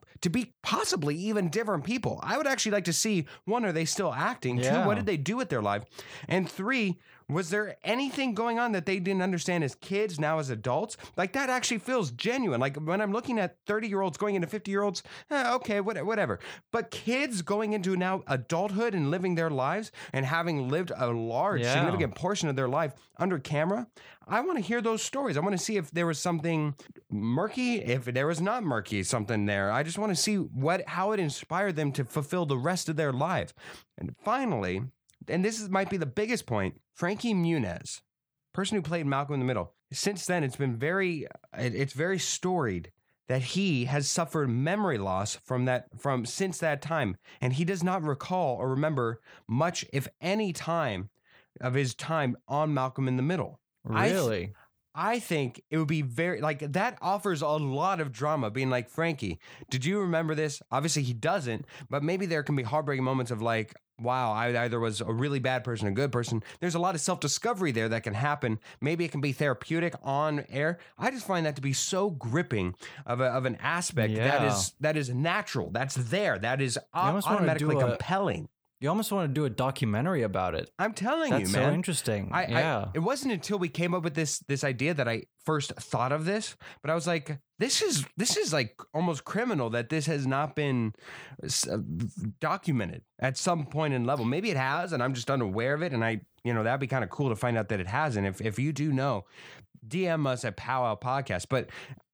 to be possibly even different people I would actually like to see one are they still acting yeah. two what did they do with their life and three was there anything going on that they didn't understand as kids now as adults like that actually feels genuine like when I'm looking at 30 year olds going into 50 year olds eh, okay whatever but kids going into now adulthood and living their lives and having lived a large yeah. significant portion of their life under camera I want to hear those stories I want to See if there was something murky. If there was not murky, something there. I just want to see what how it inspired them to fulfill the rest of their lives. And finally, and this is, might be the biggest point: Frankie Muniz, person who played Malcolm in the Middle. Since then, it's been very, it, it's very storied that he has suffered memory loss from that from since that time, and he does not recall or remember much, if any, time of his time on Malcolm in the Middle. Really. I, I think it would be very like that offers a lot of drama being like Frankie. did you remember this? Obviously he doesn't, but maybe there can be heartbreaking moments of like, wow, I either was a really bad person, or a good person. There's a lot of self-discovery there that can happen. Maybe it can be therapeutic on air. I just find that to be so gripping of a, of an aspect yeah. that is that is natural. that's there. that is o- almost automatically compelling. It. You almost want to do a documentary about it. I'm telling That's you, man, so interesting. I, yeah, I, it wasn't until we came up with this this idea that I first thought of this. But I was like, this is this is like almost criminal that this has not been s- uh, documented at some point point in level. Maybe it has, and I'm just unaware of it. And I, you know, that'd be kind of cool to find out that it hasn't. If if you do know, DM us at Powell Podcast. But